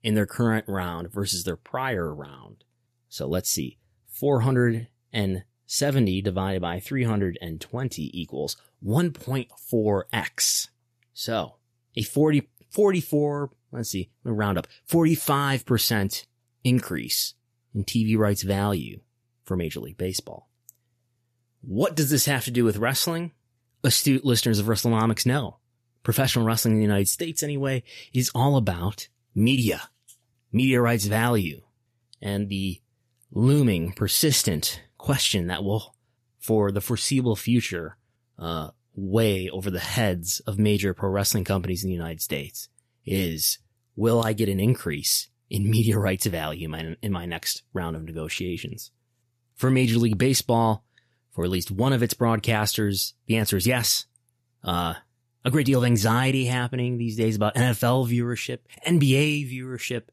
in their current round versus their prior round. So let's see. 70 divided by 320 equals 1.4x. So, a 40 44, let's see, let me round up, 45% increase in TV rights value for Major League Baseball. What does this have to do with wrestling? Astute listeners of Wrestleomics know. Professional wrestling in the United States anyway is all about media, media rights value, and the looming persistent question that will, for the foreseeable future, uh, weigh over the heads of major pro wrestling companies in the united states is, will i get an increase in media rights value in my, in my next round of negotiations? for major league baseball, for at least one of its broadcasters, the answer is yes. Uh, a great deal of anxiety happening these days about nfl viewership, nba viewership.